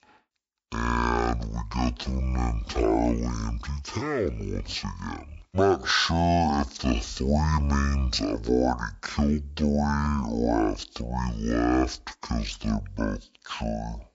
and we go through an entirely empty town once again am not sure if the 3 means i've already killed 3 or i have 3 left cuz they're both true